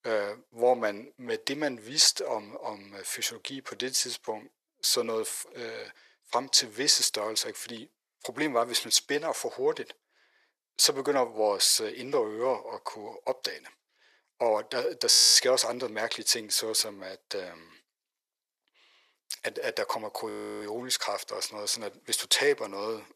øh, hvor man med det, man vidste om om fysiologi på det tidspunkt, så nåede f- øh, frem til visse størrelser. Ikke? Fordi problemet var, at hvis man spænder for hurtigt, så begynder vores indre øre at kunne opdage. Og der, der sker også andre mærkelige ting, såsom at. Øh, at, at der kommer koriolisk kraft og sådan noget, så hvis du taber noget,